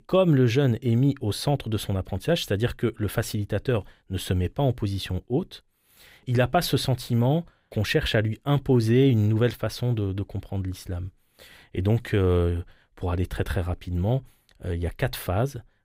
comme le jeune est mis au centre de son apprentissage, c'est-à-dire que le facilitateur ne se met pas en position haute, il n'a pas ce sentiment qu'on cherche à lui imposer une nouvelle façon de, de comprendre l'islam. Et donc, euh, pour aller très très rapidement, euh, il y a quatre phases.